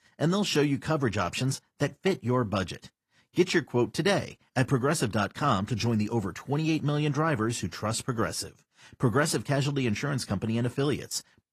and they'll show you coverage options that fit your budget. Get your quote today at Progressive.com to join the over 28 million drivers who trust Progressive. Progressive Casualty Insurance Company and Affiliates.